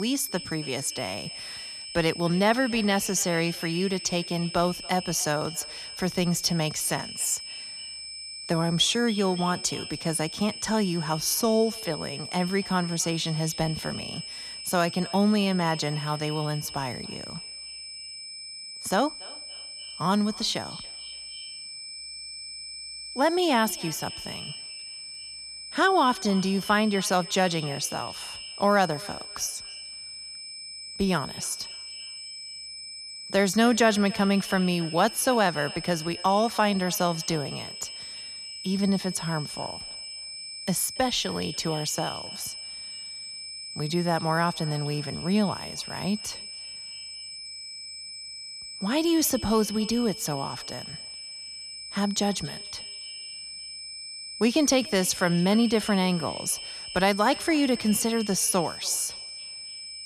the previous day, but it will never be necessary for you to take in both episodes for things to make sense. Though I'm sure you'll want to, because I can't tell you how soul-filling every conversation has been for me, so I can only imagine how they will inspire you. So, on with the show. Let me ask you something. How often do you find yourself judging yourself or other folks? Be honest. There's no judgment coming from me whatsoever because we all find ourselves doing it, even if it's harmful, especially to ourselves. We do that more often than we even realize, right? Why do you suppose we do it so often? Have judgment. We can take this from many different angles, but I'd like for you to consider the source,